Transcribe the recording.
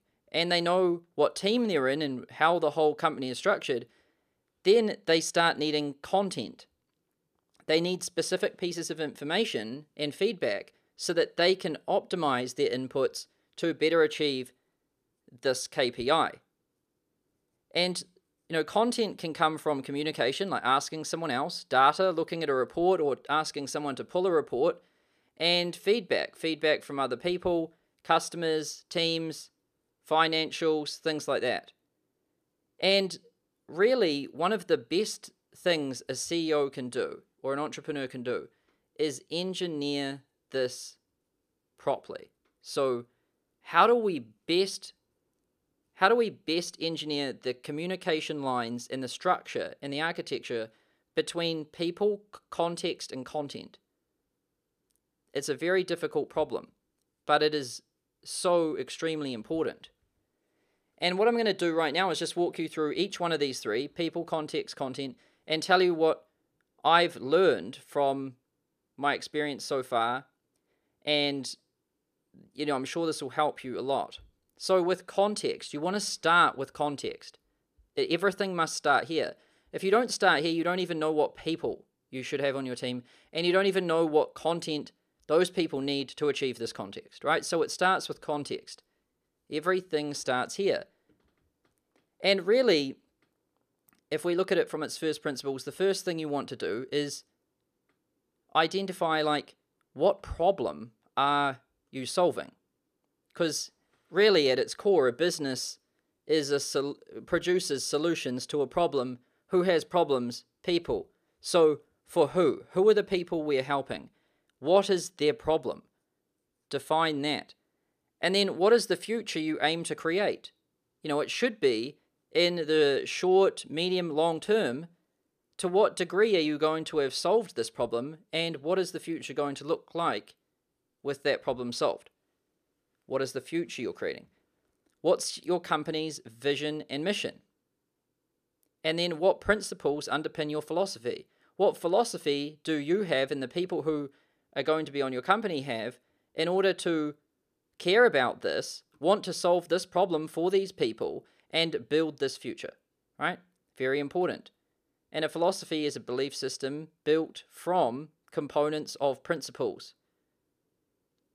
and they know what team they're in and how the whole company is structured then they start needing content they need specific pieces of information and feedback so that they can optimize their inputs to better achieve this KPI and you know content can come from communication like asking someone else data looking at a report or asking someone to pull a report and feedback feedback from other people customers teams financials things like that and really one of the best things a ceo can do or an entrepreneur can do is engineer this properly so how do we best how do we best engineer the communication lines and the structure and the architecture between people context and content it's a very difficult problem but it is so, extremely important. And what I'm going to do right now is just walk you through each one of these three people, context, content, and tell you what I've learned from my experience so far. And, you know, I'm sure this will help you a lot. So, with context, you want to start with context. Everything must start here. If you don't start here, you don't even know what people you should have on your team, and you don't even know what content those people need to achieve this context right so it starts with context everything starts here and really if we look at it from its first principles the first thing you want to do is identify like what problem are you solving cuz really at its core a business is a sol- produces solutions to a problem who has problems people so for who who are the people we are helping what is their problem? define that. and then what is the future you aim to create? you know, it should be in the short, medium, long term. to what degree are you going to have solved this problem and what is the future going to look like with that problem solved? what is the future you're creating? what's your company's vision and mission? and then what principles underpin your philosophy? what philosophy do you have in the people who, are going to be on your company have in order to care about this want to solve this problem for these people and build this future right very important and a philosophy is a belief system built from components of principles